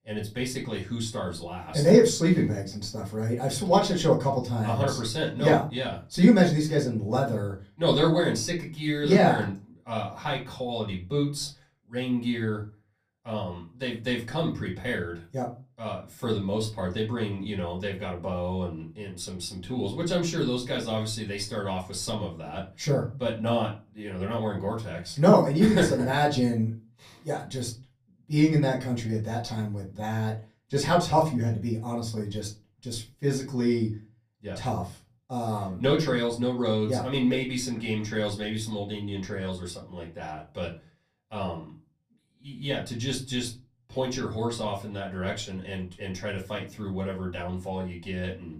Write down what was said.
and it's basically who starves last and they have sleeping bags and stuff right i've watched the show a couple times 100% no yeah, yeah. so you imagine these guys in leather no they're wearing sick gear they're yeah. wearing uh high quality boots, rain gear um they've they've come prepared. Yep. Uh for the most part they bring, you know, they've got a bow and in some some tools, which I'm sure those guys obviously they start off with some of that. Sure. But not, you know, they're not wearing Gore-Tex. No, and you can just imagine yeah, just being in that country at that time with that, just how tough you had to be, honestly, just just physically yeah. tough um no trails no roads yeah. I mean maybe some game trails maybe some old Indian trails or something like that but um yeah to just just point your horse off in that direction and and try to fight through whatever downfall you get and